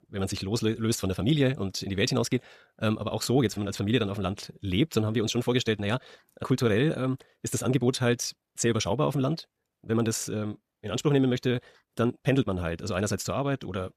wenn man sich loslöst von der Familie und in die Welt hinausgeht. Ähm, aber auch so, jetzt wenn man als Familie dann auf dem Land lebt, dann haben wir uns schon vorgestellt, naja, kulturell ähm, ist das Angebot halt sehr überschaubar auf dem Land. Wenn man das, ähm, in Anspruch nehmen möchte, dann pendelt man halt. Also einerseits zur Arbeit oder